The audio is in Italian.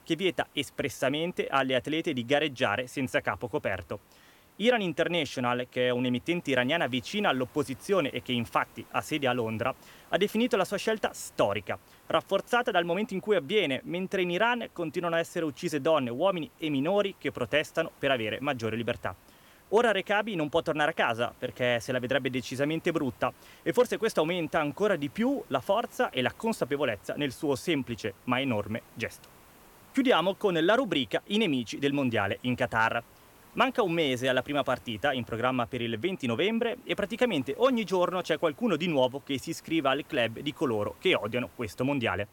che vieta espressamente alle atlete di gareggiare senza capo coperto. Iran International, che è un'emittente iraniana vicina all'opposizione e che infatti ha sede a Londra, ha definito la sua scelta storica, rafforzata dal momento in cui avviene, mentre in Iran continuano ad essere uccise donne, uomini e minori che protestano per avere maggiore libertà. Ora Rekabi non può tornare a casa perché se la vedrebbe decisamente brutta, e forse questo aumenta ancora di più la forza e la consapevolezza nel suo semplice ma enorme gesto. Chiudiamo con la rubrica I nemici del mondiale in Qatar. Manca un mese alla prima partita, in programma per il 20 novembre, e praticamente ogni giorno c'è qualcuno di nuovo che si iscriva al club di coloro che odiano questo mondiale.